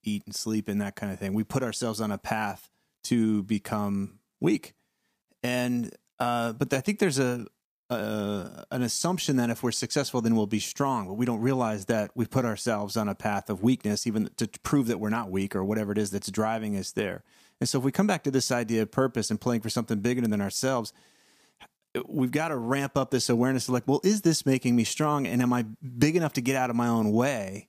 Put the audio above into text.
eat and sleep and that kind of thing, we put ourselves on a path to become weak. And uh, but I think there's a, a an assumption that if we're successful, then we'll be strong, but we don't realize that we put ourselves on a path of weakness, even to prove that we're not weak or whatever it is that's driving us there. And so if we come back to this idea of purpose and playing for something bigger than ourselves. We've got to ramp up this awareness of like, well, is this making me strong? And am I big enough to get out of my own way